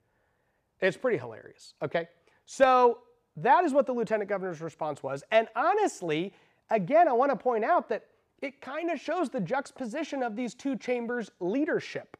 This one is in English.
It's pretty hilarious, okay? So that is what the lieutenant governor's response was. And honestly, Again, I want to point out that it kind of shows the juxtaposition of these two chambers' leadership.